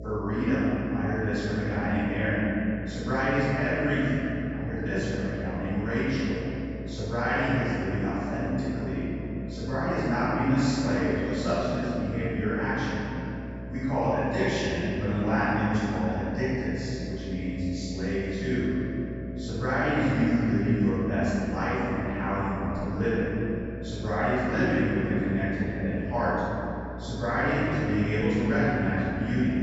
I heard this from a guy named Aaron. Sobriety is everything. I heard this from a gal named Rachel. Sobriety is living authentically. Sobriety is not being a slave to a substance, behavior, or action. We call it addiction, but in Latin it was called addictus, which means slave to. Sobriety is you living your best life and how you want to live it. Sobriety is living with a connected head and heart. Sobriety is being able to recognize beauty,